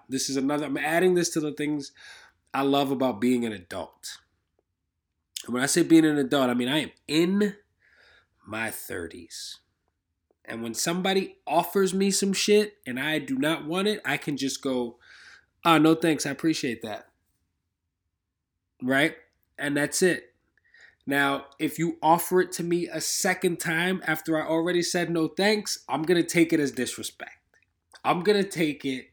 This is another. I'm adding this to the things I love about being an adult. And when I say being an adult, I mean I am in my thirties, and when somebody offers me some shit and I do not want it, I can just go, "Ah, oh, no thanks. I appreciate that." Right, and that's it. Now, if you offer it to me a second time after I already said no thanks, I'm gonna take it as disrespect. I'm gonna take it